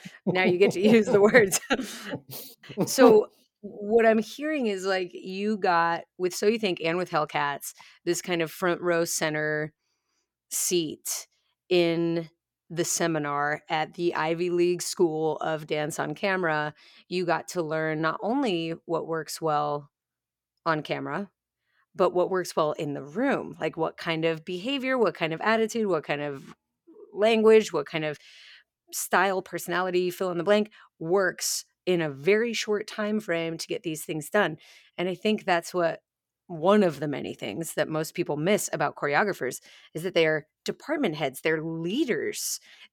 Now you get to use the words. So, what I'm hearing is like you got with So You Think and with Hellcats this kind of front row center seat in the seminar at the Ivy League School of Dance on Camera. You got to learn not only what works well on camera but what works well in the room like what kind of behavior what kind of attitude what kind of language what kind of style personality fill in the blank works in a very short time frame to get these things done and i think that's what one of the many things that most people miss about choreographers is that they are department heads they're leaders